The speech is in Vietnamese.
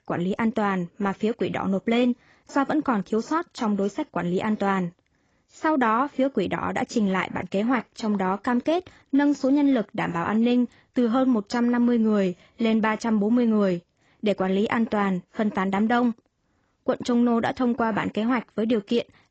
quản lý an toàn mà phía quỹ đỏ nộp lên do vẫn còn thiếu sót trong đối sách quản lý an toàn. Sau đó, phía quỹ đỏ đã trình lại bản kế hoạch trong đó cam kết nâng số nhân lực đảm bảo an ninh từ hơn 150 người lên 340 người để quản lý an toàn, phân tán đám đông. Quận Trung Nô đã thông qua bản kế hoạch với điều kiện